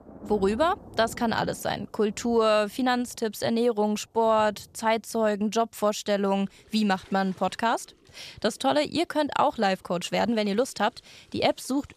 Worüber? Das kann alles sein. Kultur, Finanztipps, Ernährung, Sport, Zeitzeugen, Jobvorstellungen. Wie macht man einen Podcast? Das Tolle, ihr könnt auch Live-Coach werden, wenn ihr Lust habt. Die App sucht